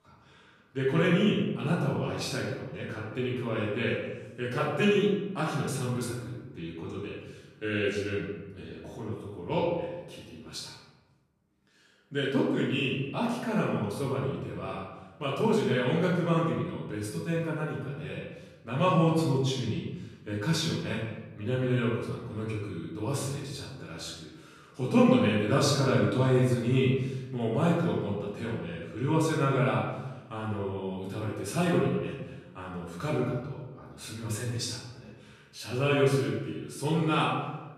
かでこれに「あなたを愛したい」とかもね勝手に加えて、えー、勝手に「秋の三部作」ということで、えー、自分、えー、ここのところ、えー、聞いていました。で特に「秋からもそばにいては」は、まあ、当時ね音楽番組の「ベスト10か何かで」で生放送中に歌詞をね南野陽子さんこの曲ド忘れしちゃったらしく。ほとんどね、出だしから歌えずに、もうマイクを持った手をね、震わせながら、あの、歌われて、最後にはね、あの、深々と、あの、すみませんでしたってね、謝罪をするっていう、そんな